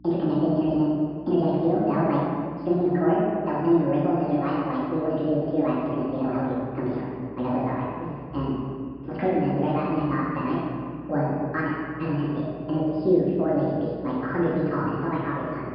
interconnected, energetic field, that was like stringing a cord that was sending a ripple into their life of like, we will introduce into your life a synchronicity that will help you come to healing. Like, that's what it felt like. Mm. And what's crazy man is the very last thing I saw that night was on it as an entity and it was this huge four-legged beast like a hundred feet tall and it felt like Aubrey's son